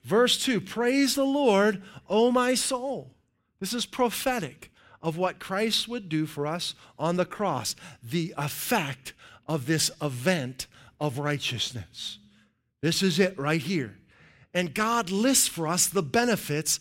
verse 2. Praise the Lord, O my soul. This is prophetic of what Christ would do for us on the cross. The effect of this event of righteousness. This is it right here. And God lists for us the benefits